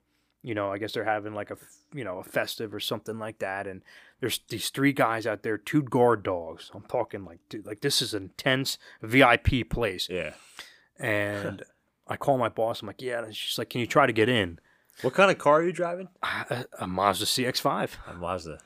you know. I guess they're having like a you know a festive or something like that. And there's these three guys out there, two guard dogs. I'm talking like dude, like this is an intense VIP place. Yeah. And I call my boss. I'm like, yeah. She's like, can you try to get in? What kind of car are you driving? Uh, a Mazda CX five. A Mazda.